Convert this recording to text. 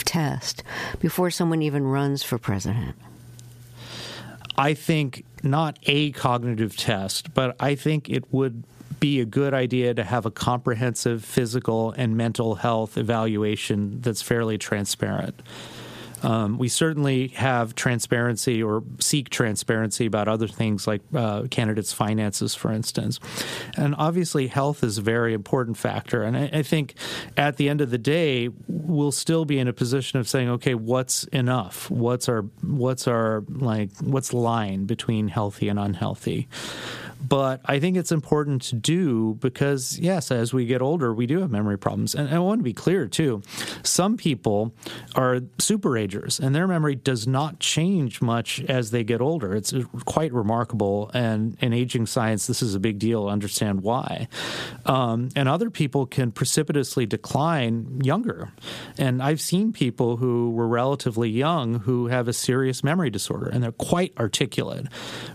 test before someone even runs for president? I think not a cognitive test, but I think it would. Be a good idea to have a comprehensive physical and mental health evaluation that's fairly transparent. Um, we certainly have transparency or seek transparency about other things like uh, candidates' finances, for instance. And obviously, health is a very important factor. And I, I think at the end of the day, we'll still be in a position of saying, "Okay, what's enough? What's our what's our like what's line between healthy and unhealthy?" But I think it's important to do, because, yes, as we get older, we do have memory problems. And I want to be clear, too. Some people are superagers, and their memory does not change much as they get older. It's quite remarkable. and in aging science, this is a big deal to understand why. Um, and other people can precipitously decline younger. And I've seen people who were relatively young who have a serious memory disorder, and they're quite articulate